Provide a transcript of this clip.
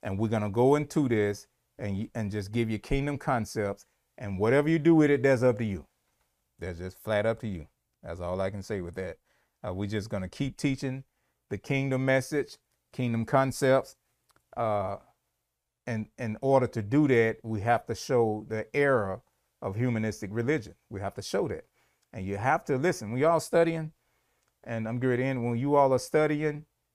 and we're going to go into this and and just give you kingdom concepts and whatever you do with it that's up to you that's just flat up to you that's all i can say with that uh, we're just going to keep teaching the kingdom message kingdom concepts uh and in order to do that, we have to show the error of humanistic religion. We have to show that. And you have to listen, we all studying, and I'm good in when you all are studying,